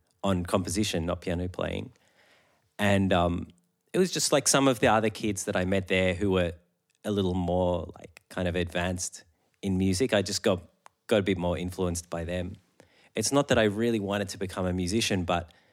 On composition, not piano playing, and um, it was just like some of the other kids that I met there who were a little more like kind of advanced in music. I just got got a bit more influenced by them. It's not that I really wanted to become a musician, but